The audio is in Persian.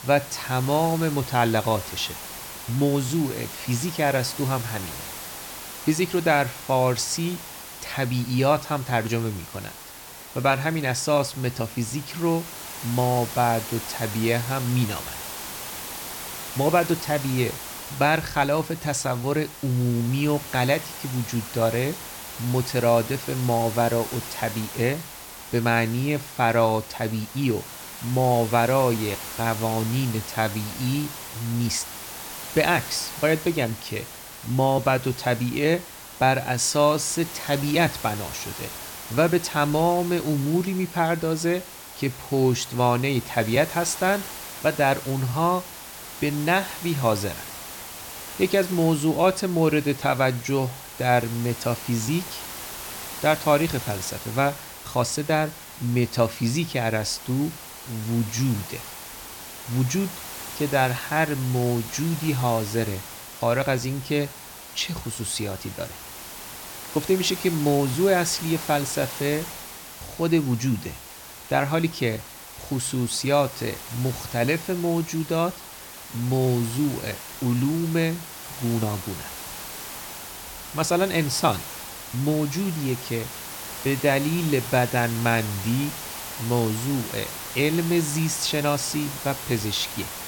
و تمام متعلقاتشه موضوع فیزیک ارسطو هم همینه فیزیک رو در فارسی طبیعیات هم ترجمه می کند و بر همین اساس متافیزیک رو ما بعد و طبیعه هم می نامد ما بعد و طبیعه بر خلاف تصور عمومی و غلطی که وجود داره مترادف ماورا و طبیعه به معنی فراطبیعی و, طبیعی و ماورای قوانین طبیعی نیست به عکس باید بگم که مابد و طبیعه بر اساس طبیعت بنا شده و به تمام اموری میپردازه که پشتوانه طبیعت هستند و در اونها به نحوی حاضرند یکی از موضوعات مورد توجه در متافیزیک در تاریخ فلسفه و خاصه در متافیزیک ارسطو وجوده وجود که در هر موجودی حاضره فارغ از اینکه چه خصوصیاتی داره گفته میشه که موضوع اصلی فلسفه خود وجوده در حالی که خصوصیات مختلف موجودات موضوع علوم گوناگون. مثلا انسان موجودیه که به دلیل بدنمندی موضوع علم زیست شناسی و